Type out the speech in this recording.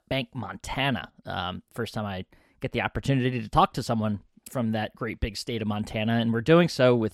Bank, Montana. Um, first time I get the opportunity to talk to someone from that great big state of Montana, and we're doing so